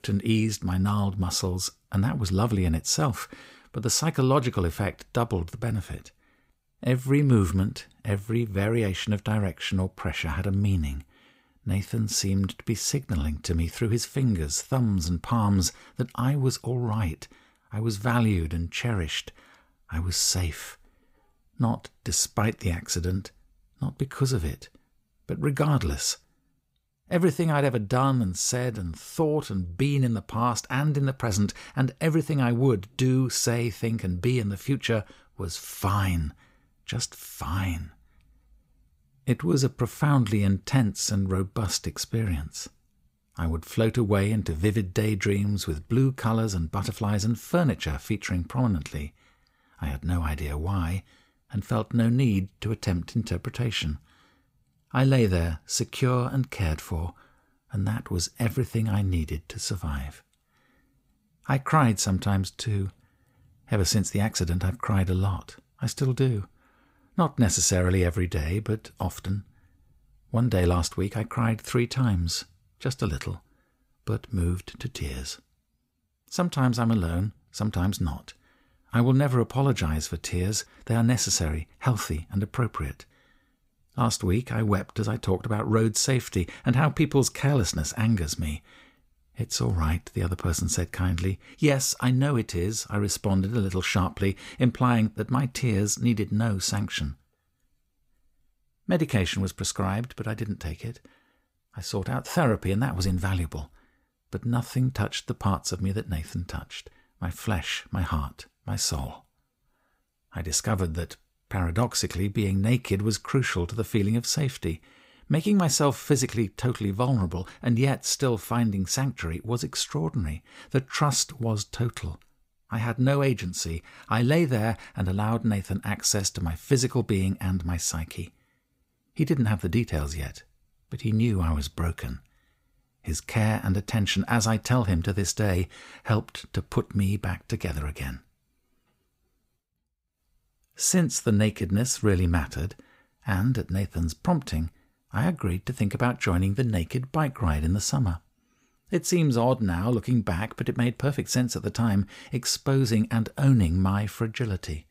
and eased my gnarled muscles, and that was lovely in itself, but the psychological effect doubled the benefit. Every movement, every variation of direction or pressure had a meaning. Nathan seemed to be signaling to me through his fingers, thumbs, and palms that I was all right. I was valued and cherished. I was safe. Not despite the accident, not because of it, but regardless. Everything I'd ever done and said and thought and been in the past and in the present, and everything I would do, say, think, and be in the future was fine. Just fine. It was a profoundly intense and robust experience. I would float away into vivid daydreams with blue colours and butterflies and furniture featuring prominently. I had no idea why, and felt no need to attempt interpretation. I lay there, secure and cared for, and that was everything I needed to survive. I cried sometimes, too. Ever since the accident, I've cried a lot. I still do. Not necessarily every day, but often. One day last week I cried three times, just a little, but moved to tears. Sometimes I'm alone, sometimes not. I will never apologize for tears. They are necessary, healthy, and appropriate. Last week I wept as I talked about road safety and how people's carelessness angers me. It's all right, the other person said kindly. Yes, I know it is, I responded a little sharply, implying that my tears needed no sanction. Medication was prescribed, but I didn't take it. I sought out therapy, and that was invaluable. But nothing touched the parts of me that Nathan touched, my flesh, my heart, my soul. I discovered that, paradoxically, being naked was crucial to the feeling of safety. Making myself physically totally vulnerable and yet still finding sanctuary was extraordinary. The trust was total. I had no agency. I lay there and allowed Nathan access to my physical being and my psyche. He didn't have the details yet, but he knew I was broken. His care and attention, as I tell him to this day, helped to put me back together again. Since the nakedness really mattered, and at Nathan's prompting, I agreed to think about joining the naked bike ride in the summer. It seems odd now, looking back, but it made perfect sense at the time, exposing and owning my fragility.